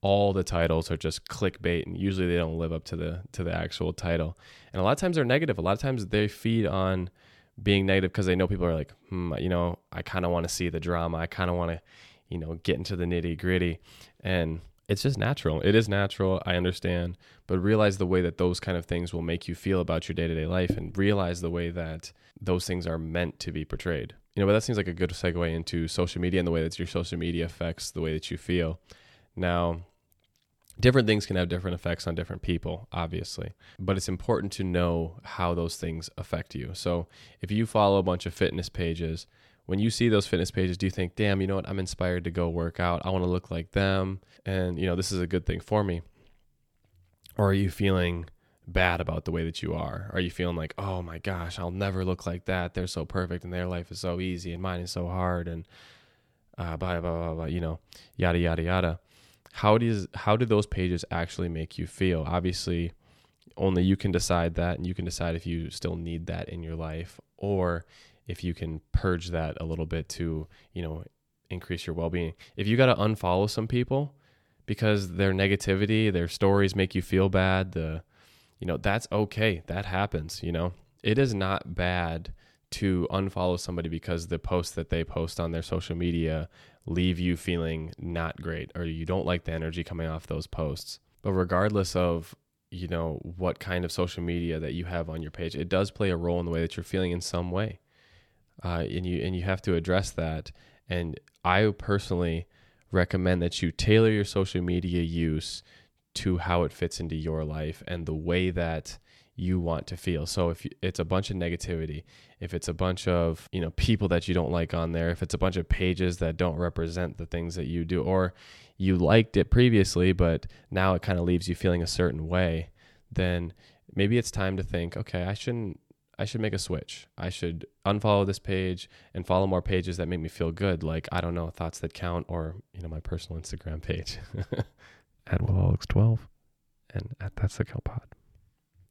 all the titles are just clickbait, and usually they don't live up to the to the actual title. And a lot of times they're negative. A lot of times they feed on being negative because they know people are like, hmm, you know, I kind of want to see the drama. I kind of want to, you know, get into the nitty gritty, and it's just natural. It is natural. I understand. But realize the way that those kind of things will make you feel about your day to day life and realize the way that those things are meant to be portrayed. You know, but that seems like a good segue into social media and the way that your social media affects the way that you feel. Now, different things can have different effects on different people, obviously, but it's important to know how those things affect you. So if you follow a bunch of fitness pages, when you see those fitness pages, do you think, damn, you know what, I'm inspired to go work out? I wanna look like them. And, you know, this is a good thing for me. Or are you feeling bad about the way that you are? Are you feeling like, oh my gosh, I'll never look like that? They're so perfect, and their life is so easy, and mine is so hard, and uh, blah blah blah blah. You know, yada yada yada. How does how do those pages actually make you feel? Obviously, only you can decide that, and you can decide if you still need that in your life, or if you can purge that a little bit to you know increase your well being. If you got to unfollow some people because their negativity, their stories make you feel bad the you know that's okay that happens you know It is not bad to unfollow somebody because the posts that they post on their social media leave you feeling not great or you don't like the energy coming off those posts. But regardless of you know what kind of social media that you have on your page, it does play a role in the way that you're feeling in some way uh, and you and you have to address that and I personally, recommend that you tailor your social media use to how it fits into your life and the way that you want to feel. So if you, it's a bunch of negativity, if it's a bunch of, you know, people that you don't like on there, if it's a bunch of pages that don't represent the things that you do or you liked it previously but now it kind of leaves you feeling a certain way, then maybe it's time to think, okay, I shouldn't I should make a switch. I should unfollow this page and follow more pages that make me feel good, like I don't know, thoughts that count, or you know, my personal Instagram page, at Will looks Twelve, and at That's the Kill Pod.